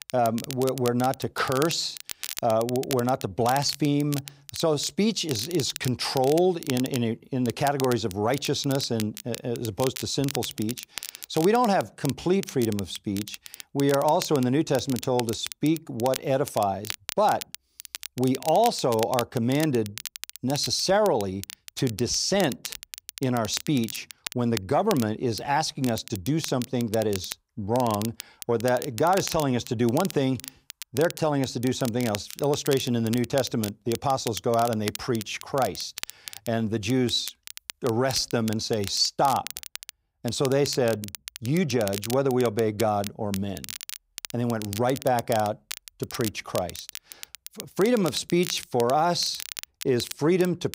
we're, we're not to curse, uh, We're not to blaspheme. So speech is is controlled in, in, in the categories of righteousness and, as opposed to sinful speech. So we don't have complete freedom of speech. We are also in the New Testament told to speak what edifies, but we also are commanded necessarily, to dissent in our speech when the government is asking us to do something that is wrong, or that God is telling us to do one thing, they're telling us to do something else. Illustration in the New Testament the apostles go out and they preach Christ, and the Jews arrest them and say, Stop. And so they said, You judge whether we obey God or men. And they went right back out to preach Christ. F- freedom of speech for us. Is freedom to